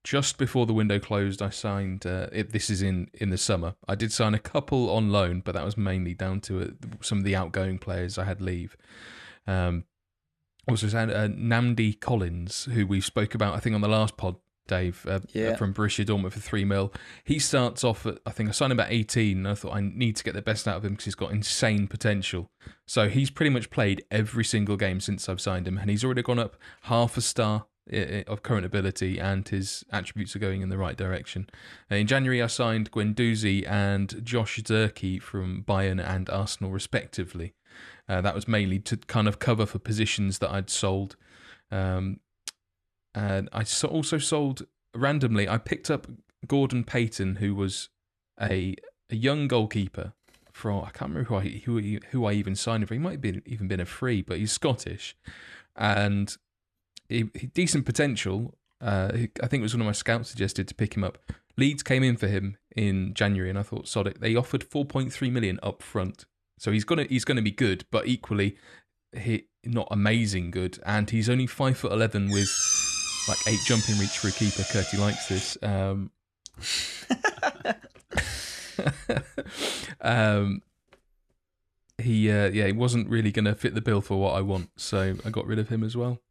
just before the window closed, I signed. Uh, it, this is in, in the summer. I did sign a couple on loan, but that was mainly down to uh, some of the outgoing players I had leave. Um, also, uh, Namdi Collins, who we spoke about, I think, on the last pod, Dave, uh, yeah. uh, from Borussia Dortmund for 3 mil. He starts off at, I think, I signed him at 18, and I thought I need to get the best out of him because he's got insane potential. So he's pretty much played every single game since I've signed him, and he's already gone up half a star. Of current ability and his attributes are going in the right direction. In January, I signed doozy and Josh Zerkey from Bayern and Arsenal respectively. Uh, that was mainly to kind of cover for positions that I'd sold. Um, and I so- also sold randomly. I picked up Gordon Payton, who was a a young goalkeeper from oh, I can't remember who I, who, I, who I even signed for. He might have been, even been a free, but he's Scottish and. He, he decent potential uh, i think it was one of my scouts suggested to pick him up Leeds came in for him in january and i thought sod it. they offered 4.3 million up front so he's gonna he's gonna be good but equally he, not amazing good and he's only 5 foot 11 with like eight jumping reach for a keeper curty likes this um, um, he uh, yeah he wasn't really going to fit the bill for what i want so i got rid of him as well